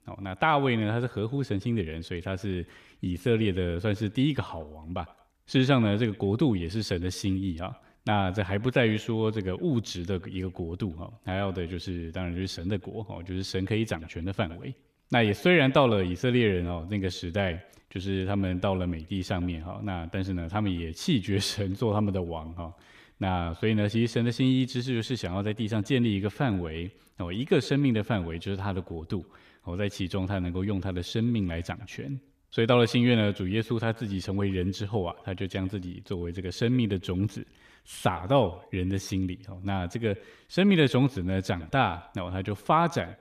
哦。那大卫呢，他是合乎神心的人，所以他是以色列的算是第一个好王吧。事实上呢，这个国度也是神的心意啊。那这还不在于说这个物质的一个国度哈，还要的就是当然就是神的国哈，就是神可以掌权的范围。那也虽然到了以色列人哦那个时代，就是他们到了美地上面哈、哦，那但是呢，他们也气绝神做他们的王哈、哦。那所以呢，其实神的心意之是就是想要在地上建立一个范围，那、哦、我一个生命的范围就是他的国度，我、哦、在其中他能够用他的生命来掌权。所以到了新月呢，主耶稣他自己成为人之后啊，他就将自己作为这个生命的种子撒到人的心里哦。那这个生命的种子呢，长大，那、哦、他就发展